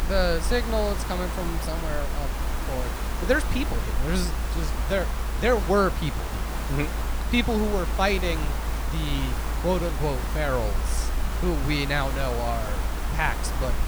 the signal is coming from somewhere up forward, but there's people here. There's just, there, there were people here, mm-hmm. people who were fighting the quote unquote ferals who we now know are packs, but